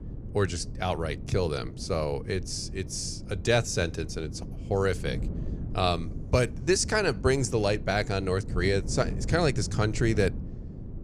or just outright kill them. So it's it's a death sentence and it's horrific um but this kind of brings the light back on North Korea it's, it's kind of like this country that